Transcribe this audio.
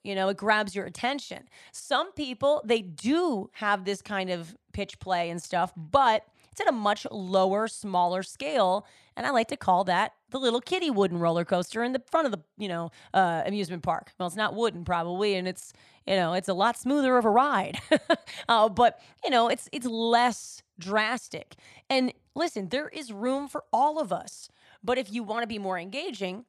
you know it grabs your attention some people they do have this kind of pitch play and stuff but at a much lower smaller scale and i like to call that the little kitty wooden roller coaster in the front of the you know uh, amusement park well it's not wooden probably and it's you know it's a lot smoother of a ride uh, but you know it's it's less drastic and listen there is room for all of us but if you want to be more engaging